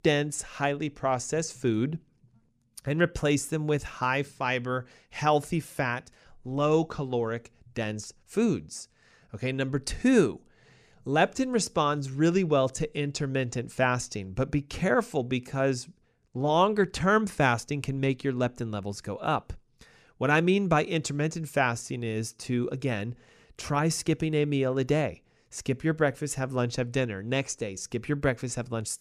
dense, highly processed food and replace them with high fiber, healthy fat, low caloric dense foods. Okay, number two, leptin responds really well to intermittent fasting, but be careful because longer term fasting can make your leptin levels go up. What I mean by intermittent fasting is to again try skipping a meal a day. Skip your breakfast, have lunch, have dinner. Next day, skip your breakfast, have lunch,